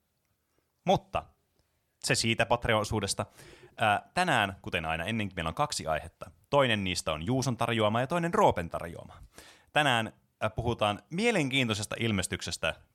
Mutta se siitä patriosuudesta. Tänään, kuten aina, ennenkin meillä on kaksi aihetta. Toinen niistä on Juuson tarjoama ja toinen Roopen tarjoama. Tänään puhutaan mielenkiintoisesta ilmestyksestä,